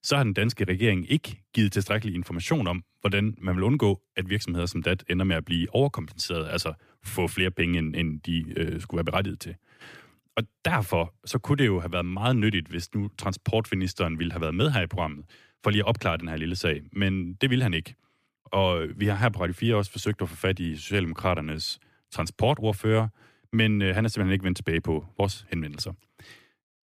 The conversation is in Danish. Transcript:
så har den danske regering ikke givet tilstrækkelig information om, hvordan man vil undgå, at virksomheder som dat ender med at blive overkompenseret, altså få flere penge, end de skulle være berettiget til. Og derfor så kunne det jo have været meget nyttigt, hvis nu transportministeren ville have været med her i programmet, for lige at opklare den her lille sag. Men det ville han ikke. Og vi har her på Radio 4 også forsøgt at få fat i Socialdemokraternes transportordfører, men han er simpelthen ikke vendt tilbage på vores henvendelser.